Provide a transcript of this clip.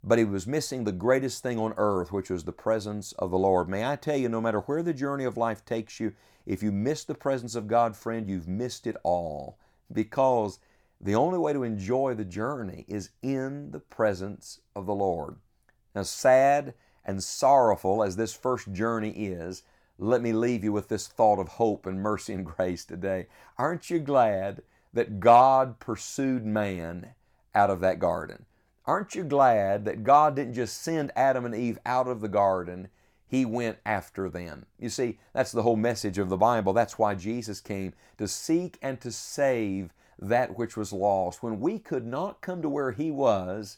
But he was missing the greatest thing on earth, which was the presence of the Lord. May I tell you, no matter where the journey of life takes you, if you miss the presence of God, friend, you've missed it all. Because the only way to enjoy the journey is in the presence of the Lord. Now, sad and sorrowful as this first journey is, let me leave you with this thought of hope and mercy and grace today. Aren't you glad that God pursued man out of that garden? Aren't you glad that God didn't just send Adam and Eve out of the garden? He went after them. You see, that's the whole message of the Bible. That's why Jesus came, to seek and to save that which was lost. When we could not come to where He was,